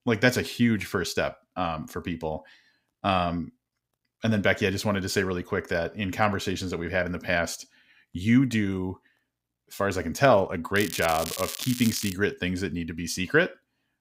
like that's a huge first step um, for people um, and then becky i just wanted to say really quick that in conversations that we've had in the past you do as far as i can tell a great job of keeping secret things that need to be secret